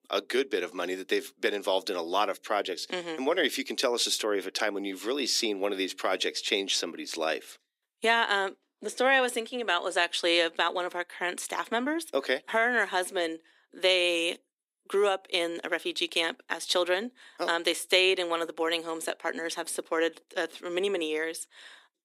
a good bit of money that they've been involved in a lot of projects. Mm-hmm. I'm wondering if you can tell us a story of a time when you've really seen one of these projects change somebody's life. Yeah, um, the story I was thinking about was actually about one of our current staff members. Okay, her and her husband they grew up in a refugee camp as children. Oh. Um, they stayed in one of the boarding homes that Partners have supported uh, for many many years,